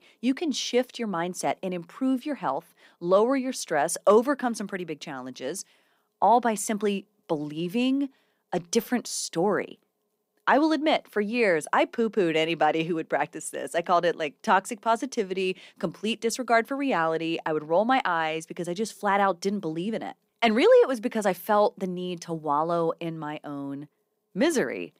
You can shift your mindset and improve your health, lower your stress, overcome some pretty big challenges, all by simply believing a different story. I will admit, for years, I poo pooed anybody who would practice this. I called it like toxic positivity, complete disregard for reality. I would roll my eyes because I just flat out didn't believe in it. And really, it was because I felt the need to wallow in my own misery.